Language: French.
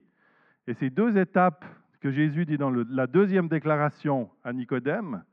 et ces deux étapes que jésus dit dans le, la deuxième déclaration à nicodème